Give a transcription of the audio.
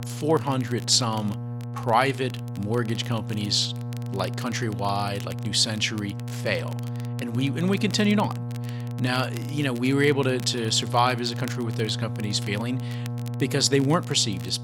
Four hundred some private mortgage companies, like Countrywide, like New Century, fail, and we and we continued on. Now, you know, we were able to to survive as a country with those companies failing because they weren't perceived as